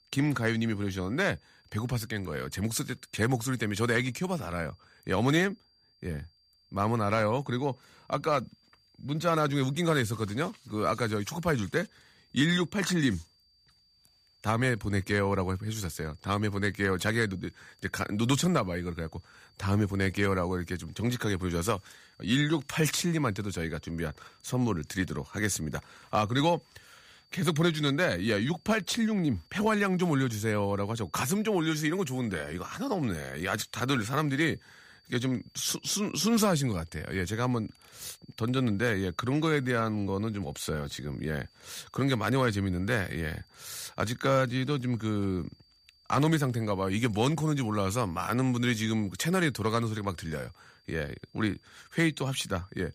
김가유님이 보내주셨는데 배고파서 깬 거예요. 제 목소리, 제 목소리 때문에. 저도 애기 키워봐서 알아요. 예, 어머님. 예, 마음은 알아요. 그리고, 아까, 문자 하 나중에 웃긴 거 하나 있었거든요. 그, 아까 저 축구파이 줄 때, 1687님. 다음에 보낼게요. 라고 해주셨어요. 다음에 보낼게요. 자기가 놓쳤나봐 이걸. 그래갖고, 다음에 보낼게요. 라고 이렇게 좀 정직하게 보여주셔서, 1687님한테도 저희가 준비한 선물을 드리도록 하겠습니다. 아, 그리고, 계속 보내주는데, 예, 6876님, 폐활량 좀 올려주세요. 라고 하죠. 가슴 좀 올려주세요. 이런 거 좋은데, 이거 하나도 없네. 예, 아직 다들 사람들이, 이게 좀, 수, 순, 수하신것 같아요. 예, 제가 한 번, 던졌는데, 예, 그런 거에 대한 거는 좀 없어요. 지금, 예. 그런 게 많이 와야 재밌는데, 예. 아직까지도 지금 그, 아노미 상태인가 봐요. 이게 뭔코인지 몰라서, 많은 분들이 지금 채널이 돌아가는 소리가 막 들려요. 예, 우리 회의 또 합시다. 예.